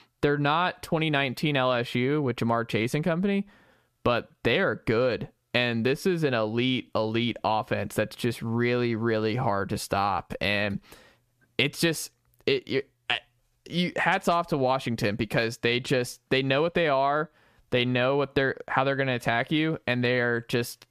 they're not 2019 LSU with Jamar Chase and company, but they're good. And this is an elite, elite offense that's just really, really hard to stop. And it's just it. it you hats off to washington because they just they know what they are they know what they're how they're going to attack you and they are just